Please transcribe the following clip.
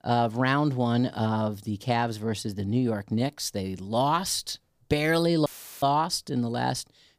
of round one of the Cavs versus the New York Knicks. They lost, barely lost in the last